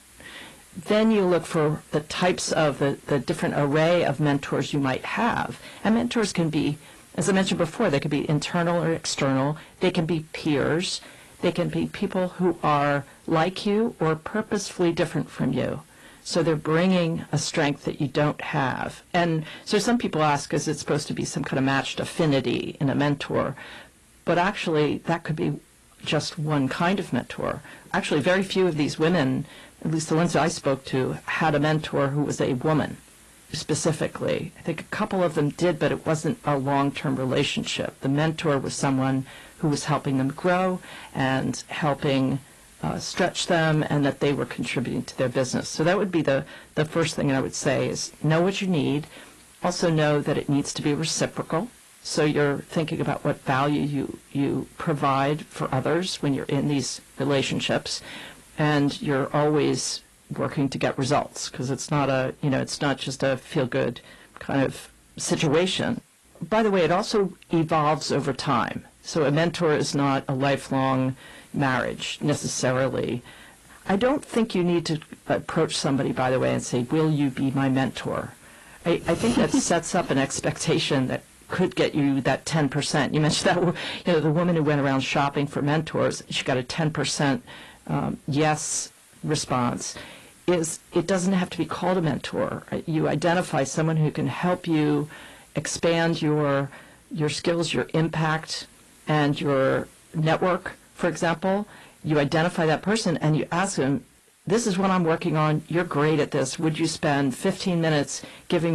then you look for the types of the, the different array of mentors you might have and mentors can be as i mentioned before they can be internal or external they can be peers they can be people who are like you or purposefully different from you so, they're bringing a strength that you don't have. And so, some people ask, is it supposed to be some kind of matched affinity in a mentor? But actually, that could be just one kind of mentor. Actually, very few of these women, at least the ones that I spoke to, had a mentor who was a woman specifically. I think a couple of them did, but it wasn't a long term relationship. The mentor was someone who was helping them grow and helping. Uh, stretch them and that they were contributing to their business so that would be the the first thing i would say is know what you need also know that it needs to be reciprocal so you're thinking about what value you you provide for others when you're in these relationships and you're always working to get results because it's not a you know it's not just a feel good kind of situation by the way it also evolves over time so a mentor is not a lifelong Marriage necessarily. I don't think you need to approach somebody by the way and say, "Will you be my mentor?" I I think that sets up an expectation that could get you that 10%. You mentioned that you know the woman who went around shopping for mentors; she got a 10% yes response. Is it doesn't have to be called a mentor. You identify someone who can help you expand your your skills, your impact, and your network. For example, you identify that person and you ask them, This is what I'm working on. You're great at this. Would you spend 15 minutes giving